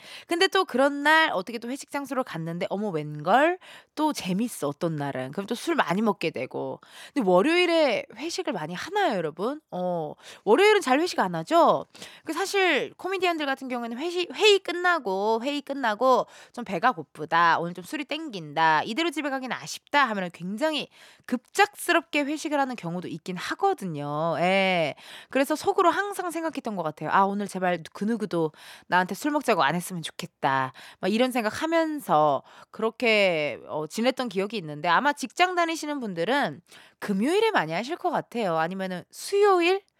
근데 또 그런 날, 어떻게 또 회식장소로 갔는데, 어머, 웬걸? 또 재밌어, 어떤 날은. 그럼 또술 많이 먹게 되고. 근데 월요일에 회식을 많이 하나요, 여러분? 어. 월요일은 잘 회식 안 하죠? 그 사실, 코미디언들 같은 경우에는 회식, 회의 끝나고, 회의 끝나고, 좀 배가 고프다. 오늘 좀 술이 땡긴다. 이대로 집에 가긴 아쉽다. 하면 굉장히 급작스럽게 회식을 하는 경우도 있긴 하거든요. 예. 네. 그래서 속으로 항상 생각했던 것 같아요. 아, 오늘 제발 그 누구도. 나한테 술 먹자고 안 했으면 좋겠다. 막 이런 생각 하면서 그렇게 어, 지냈던 기억이 있는데 아마 직장 다니시는 분들은 금요일에 많이 하실 것 같아요. 아니면 수요일?